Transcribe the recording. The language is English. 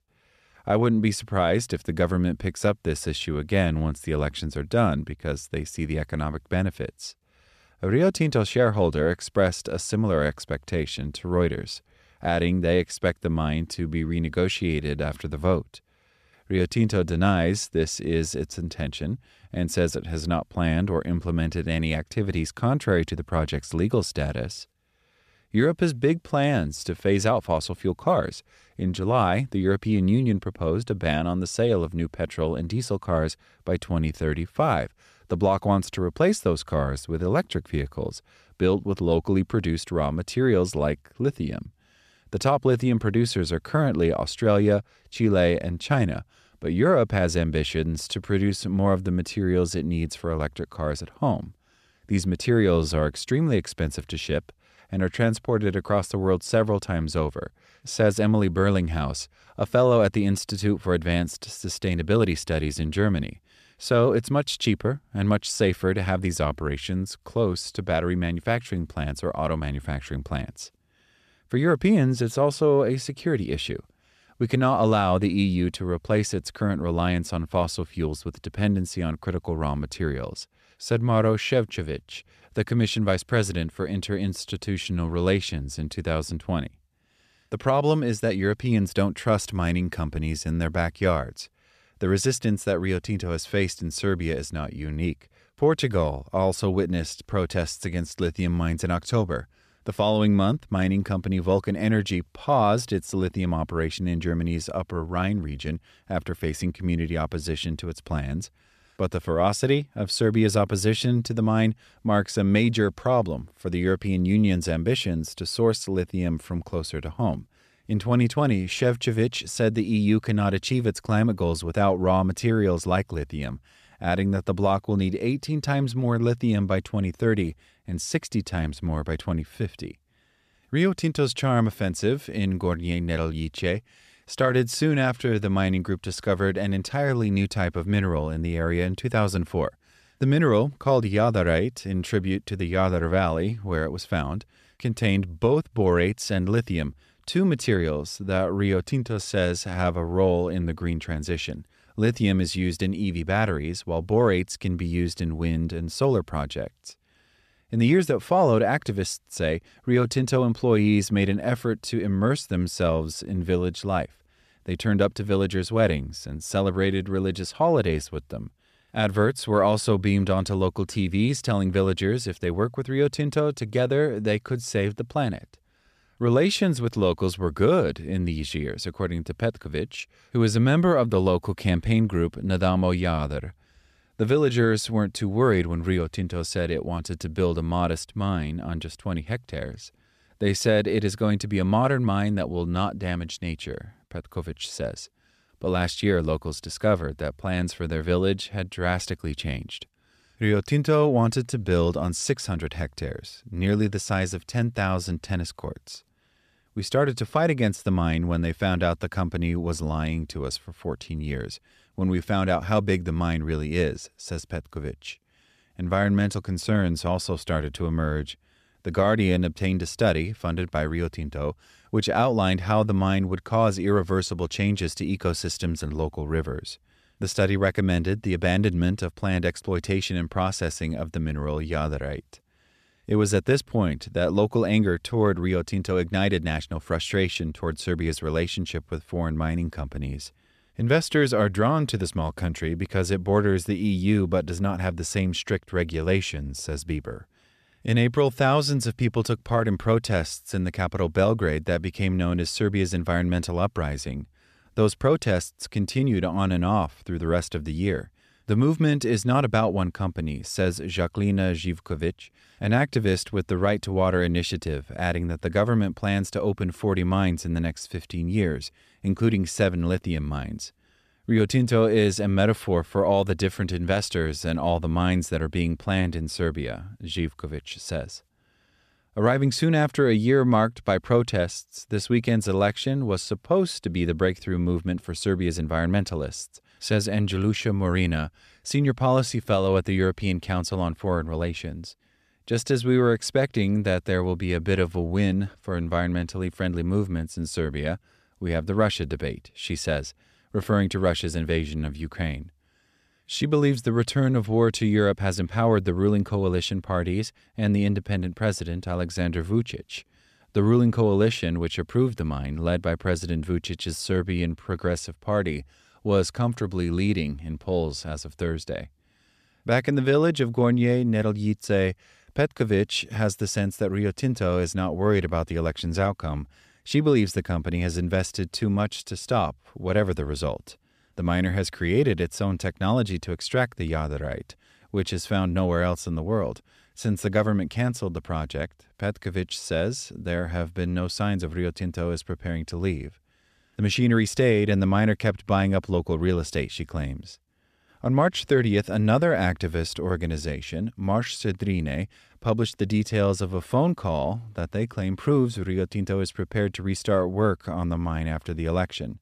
I wouldn't be surprised if the government picks up this issue again once the elections are done, because they see the economic benefits. A Rio Tinto shareholder expressed a similar expectation to Reuters, adding they expect the mine to be renegotiated after the vote. Rio Tinto denies this is its intention and says it has not planned or implemented any activities contrary to the project's legal status. Europe has big plans to phase out fossil fuel cars. In July, the European Union proposed a ban on the sale of new petrol and diesel cars by 2035. The bloc wants to replace those cars with electric vehicles, built with locally produced raw materials like lithium. The top lithium producers are currently Australia, Chile, and China, but Europe has ambitions to produce more of the materials it needs for electric cars at home. These materials are extremely expensive to ship and are transported across the world several times over says emily berlinghaus a fellow at the institute for advanced sustainability studies in germany so it's much cheaper and much safer to have these operations close to battery manufacturing plants or auto manufacturing plants. for europeans it's also a security issue. We cannot allow the EU to replace its current reliance on fossil fuels with dependency on critical raw materials, said Maro Shevchevich, the Commission Vice President for Interinstitutional Relations, in 2020. The problem is that Europeans don't trust mining companies in their backyards. The resistance that Rio Tinto has faced in Serbia is not unique. Portugal also witnessed protests against lithium mines in October. The following month, mining company Vulcan Energy paused its lithium operation in Germany's Upper Rhine region after facing community opposition to its plans. But the ferocity of Serbia's opposition to the mine marks a major problem for the European Union's ambitions to source lithium from closer to home. In 2020, Shevchevich said the EU cannot achieve its climate goals without raw materials like lithium adding that the block will need 18 times more lithium by 2030 and 60 times more by 2050. Rio Tinto's charm offensive in Gornje Nedeljice started soon after the mining group discovered an entirely new type of mineral in the area in 2004. The mineral, called Yadarite in tribute to the Yadar Valley where it was found, contained both borates and lithium, two materials that Rio Tinto says have a role in the green transition. Lithium is used in EV batteries, while borates can be used in wind and solar projects. In the years that followed, activists say, Rio Tinto employees made an effort to immerse themselves in village life. They turned up to villagers' weddings and celebrated religious holidays with them. Adverts were also beamed onto local TVs telling villagers if they work with Rio Tinto together, they could save the planet. Relations with locals were good in these years, according to Petkovich, who is a member of the local campaign group Nadamo Yadr. The villagers weren't too worried when Rio Tinto said it wanted to build a modest mine on just 20 hectares. They said it is going to be a modern mine that will not damage nature, Petkovich says. But last year, locals discovered that plans for their village had drastically changed. Rio Tinto wanted to build on 600 hectares, nearly the size of 10,000 tennis courts we started to fight against the mine when they found out the company was lying to us for fourteen years when we found out how big the mine really is says petkovic environmental concerns also started to emerge the guardian obtained a study funded by rio tinto which outlined how the mine would cause irreversible changes to ecosystems and local rivers the study recommended the abandonment of planned exploitation and processing of the mineral yadarite. It was at this point that local anger toward Rio Tinto ignited national frustration toward Serbia's relationship with foreign mining companies. "Investors are drawn to the small country because it borders the EU but does not have the same strict regulations," says Bieber. In April, thousands of people took part in protests in the capital Belgrade that became known as Serbia's Environmental Uprising. Those protests continued on and off through the rest of the year. The movement is not about one company, says Jacqueline Zhivkovic, an activist with the Right to Water initiative, adding that the government plans to open 40 mines in the next 15 years, including seven lithium mines. Rio Tinto is a metaphor for all the different investors and all the mines that are being planned in Serbia, Živković says. Arriving soon after a year marked by protests, this weekend's election was supposed to be the breakthrough movement for Serbia's environmentalists. Says Angelusha Morina, senior policy fellow at the European Council on Foreign Relations. Just as we were expecting that there will be a bit of a win for environmentally friendly movements in Serbia, we have the Russia debate, she says, referring to Russia's invasion of Ukraine. She believes the return of war to Europe has empowered the ruling coalition parties and the independent president, Alexander Vucic. The ruling coalition, which approved the mine, led by President Vucic's Serbian Progressive Party, was comfortably leading in polls as of Thursday. Back in the village of Gornje Nedeljice, Petkovic has the sense that Rio Tinto is not worried about the election's outcome. She believes the company has invested too much to stop whatever the result. The miner has created its own technology to extract the yadrite, which is found nowhere else in the world. Since the government canceled the project, Petkovic says there have been no signs of Rio Tinto is preparing to leave. The machinery stayed and the miner kept buying up local real estate, she claims. On March 30th, another activist organization, Marsh Sedrine, published the details of a phone call that they claim proves Rio Tinto is prepared to restart work on the mine after the election.